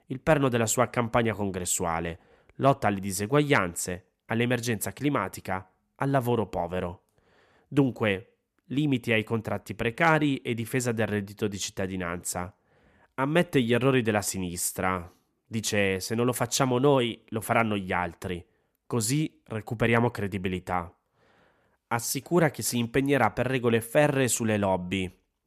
il perno della sua campagna congressuale, lotta alle diseguaglianze, all'emergenza climatica, al lavoro povero. Dunque, limiti ai contratti precari e difesa del reddito di cittadinanza. Ammette gli errori della sinistra, dice se non lo facciamo noi lo faranno gli altri. Così recuperiamo credibilità. Assicura che si impegnerà per regole ferre sulle lobby,